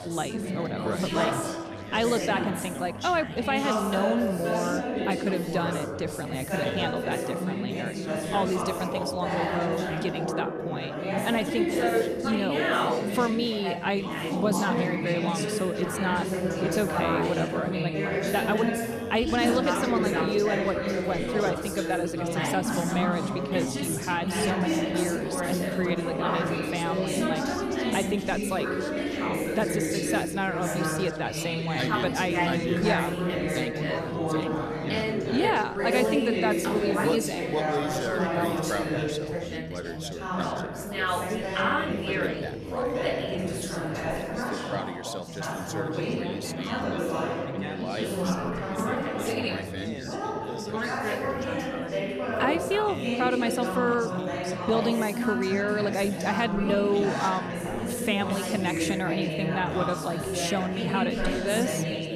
life or whatever, right, but right. like I look back and think like, oh, I, if I had known more. I could have done it differently. I could have handled that differently, or all these different things along the road getting to that point. And I think, you know, for me, I was not married very long. So it's not, it's okay, whatever. I mean, like that, I wouldn't, I, when I look at someone like you and what you went through, I think of that as like a successful marriage because you had so many years and created like an amazing family. And like, I think that's like, that's a success, and I don't know if you see it that same way, I do. but i I do, yeah, and thank you for saying that, yeah, yeah, like I think that that's really amazing what, what ways are are you proud of yourself? I mean, what are sort of things that you feel like I did that right or you know or that you feel proud of yourself just in sort of like where you stand in in your life and you know your personal life and your and your professional life? I feel proud of myself for building my career like i i had no um family connection or anything that would have like shown me how to do this